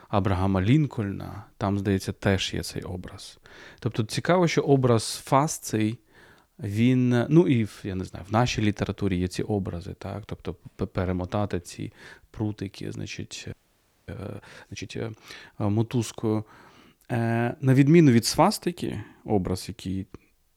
Абрагама Лінкольна, там, здається, теж є цей образ. Тобто, цікаво, що образ Фас цей. Він, ну і я не знаю, в нашій літературі є ці образи, так, тобто п- перемотати ці прутики, значить, значить мотузкою. На відміну від свастики, образ, який